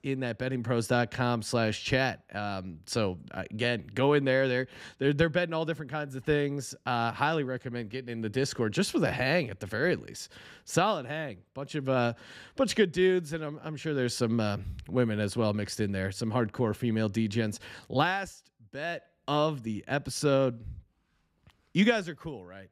in that bettingpros.com slash chat. Um, so again, go in there. They're, they're they're betting all different kinds of things. Uh, highly recommend getting in the Discord just for the hang at the very least. Solid hang, bunch of a uh, bunch of good dudes, and I'm, I'm sure there's some uh, women as well mixed in there. Some hardcore female DJs Last bet of the episode. You guys are cool,